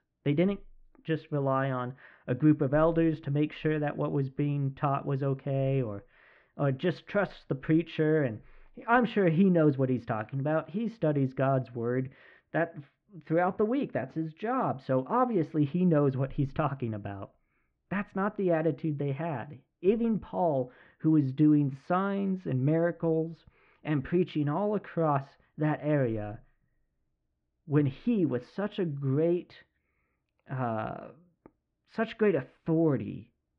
They didn't just rely on a group of elders to make sure that what was being taught was okay, or or just trust the preacher. And I'm sure he knows what he's talking about. He studies God's word that throughout the week. That's his job. So obviously he knows what he's talking about. That's not the attitude they had. Even Paul, who was doing signs and miracles and preaching all across that area when he with such a great uh, such great authority